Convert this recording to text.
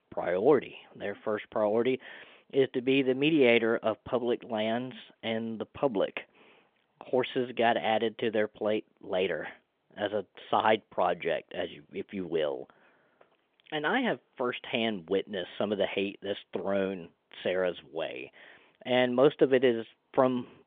priority. Their first priority is to be the mediator of public lands and the public. Horses got added to their plate later as a side project, as you, if you will. And I have firsthand witnessed some of the hate that's thrown. Sarah's way. And most of it is from